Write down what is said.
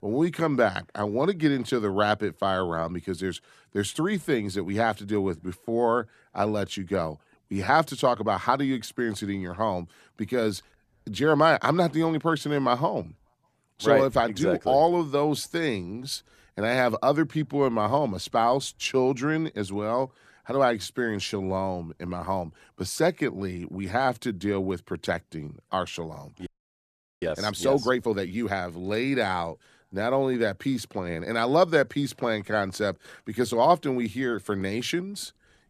we come back, I want to get into the rapid fire round because there's there's three things that we have to deal with before I let you go. We have to talk about how do you experience it in your home because Jeremiah, I'm not the only person in my home. So, right, if I exactly. do all of those things and I have other people in my home, a spouse, children as well, how do I experience shalom in my home? But secondly, we have to deal with protecting our shalom. Yes. And I'm so yes. grateful that you have laid out not only that peace plan, and I love that peace plan concept because so often we hear for nations,